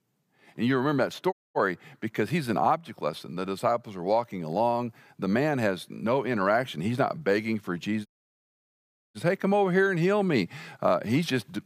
And you remember that story because he's an object lesson. The disciples are walking along. The man has no interaction. He's not begging for Jesus, hey, come over here and heal me. Uh, he's just